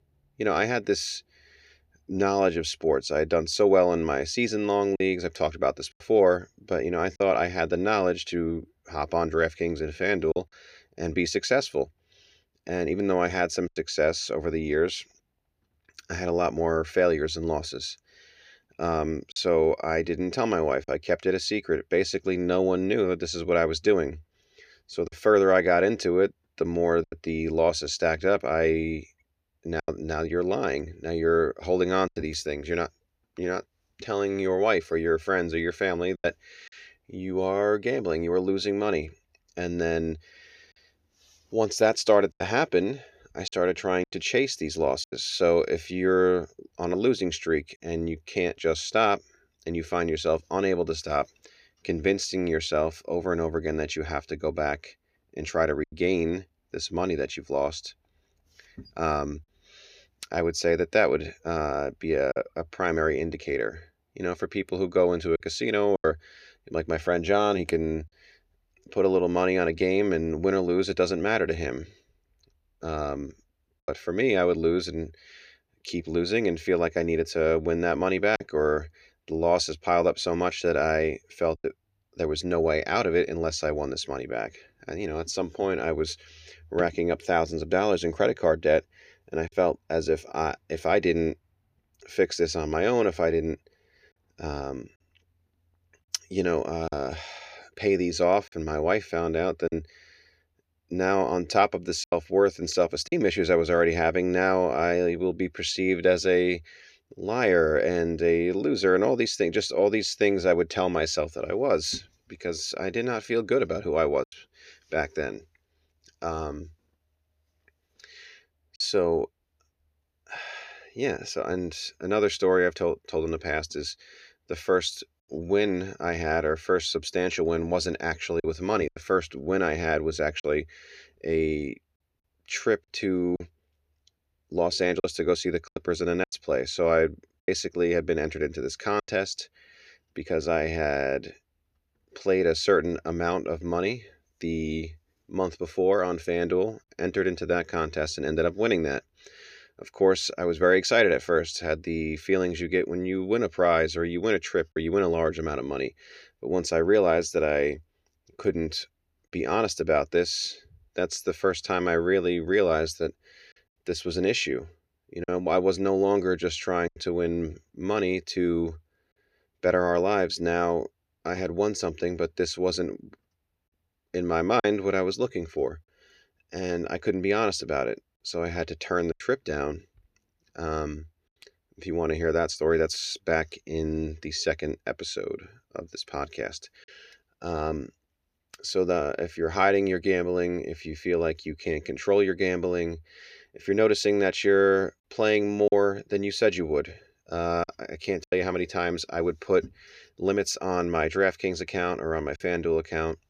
you know i had this knowledge of sports i had done so well in my season long leagues i've talked about this before but you know i thought i had the knowledge to hop on draftkings and fanduel and be successful and even though i had some success over the years i had a lot more failures and losses um so i didn't tell my wife i kept it a secret basically no one knew that this is what i was doing so the further i got into it the more that the losses stacked up i now now you're lying now you're holding on to these things you're not you're not telling your wife or your friends or your family that you are gambling you are losing money and then once that started to happen i started trying to chase these losses so if you're on a losing streak and you can't just stop and you find yourself unable to stop convincing yourself over and over again that you have to go back and try to regain this money that you've lost um i would say that that would uh be a, a primary indicator you know for people who go into a casino or like my friend john he can put a little money on a game and win or lose, it doesn't matter to him. Um but for me I would lose and keep losing and feel like I needed to win that money back or the losses piled up so much that I felt that there was no way out of it unless I won this money back. And, you know, at some point I was racking up thousands of dollars in credit card debt and I felt as if I if I didn't fix this on my own, if I didn't um you know, uh pay these off and my wife found out then now on top of the self-worth and self-esteem issues i was already having now i will be perceived as a liar and a loser and all these things just all these things i would tell myself that i was because i did not feel good about who i was back then um, so yeah so and another story i've told told in the past is the first Win I had, or first substantial win, wasn't actually with money. The first win I had was actually a trip to Los Angeles to go see the Clippers and the Nets play. So I basically had been entered into this contest because I had played a certain amount of money the month before on FanDuel, entered into that contest, and ended up winning that. Of course, I was very excited at first, had the feelings you get when you win a prize or you win a trip or you win a large amount of money. But once I realized that I couldn't be honest about this, that's the first time I really realized that this was an issue. You know, I was no longer just trying to win money to better our lives. Now I had won something, but this wasn't in my mind what I was looking for. And I couldn't be honest about it. So, I had to turn the trip down. Um, if you want to hear that story, that's back in the second episode of this podcast. Um, so, the, if you're hiding your gambling, if you feel like you can't control your gambling, if you're noticing that you're playing more than you said you would, uh, I can't tell you how many times I would put limits on my DraftKings account or on my FanDuel account,